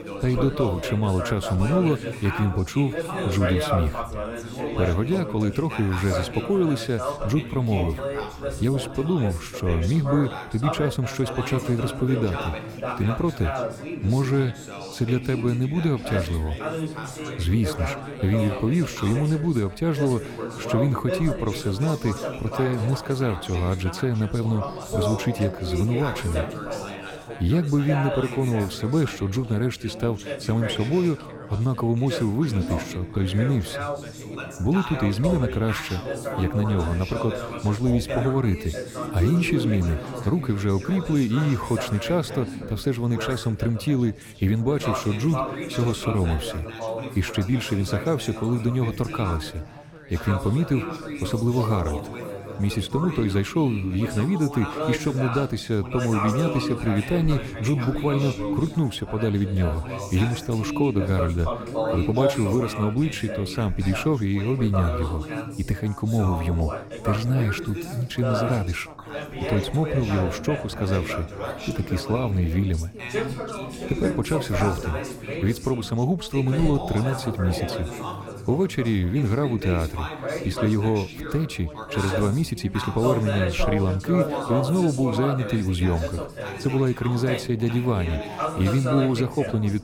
та й до того чимало часу минуло, як він почув Джудів сміх. Перегодя, коли трохи вже заспокоїлися, Джуд промовив. Я ось подумав, що міг би тобі часом щось почати розповідати, ти не проти? Може, це для тебе не буде обтяжливо? Звісно ж, він відповів, що йому не буде обтяжливо, що він хотів про все знати, проте не сказав цього, адже це, напевно, прозвучить як звинувачення. Як би він не переконував себе, що Джуд нарешті став самим собою, однаково мусив визнати, що той змінився. Були тут і зміни на краще. Як на нього, наприклад, можливість поговорити, а інші зміни руки вже окріпли і хоч не часто, та все ж вони часом тремтіли, і він бачив, що Джуд цього соромився. І ще більше він сахався, коли до нього торкалися, як він помітив, особливо Гарольд. Місяць тому той зайшов їх навідати, і, щоб не датися тому обійнятися, при вітанні Джуд буквально крутнувся подалі від нього, і йому стало шкода Гарольда, коли побачив вираз на обличчі, то сам підійшов і обійняв його. І тихенько мовив йому Ти ж знаєш, тут нічим не зарадиш. І той цмокнув його в щоку, сказавши Ти такий славний, Віліме. Тепер почався жовтень. Від спроби самогубства минуло 13 місяців. Увечері він грав у театрі. Після його втечі, через два місяці після повернення з Шрі-Ланки, він знову був зайнятий у зйомках. Це була екранізація дяді Вані», і він був у від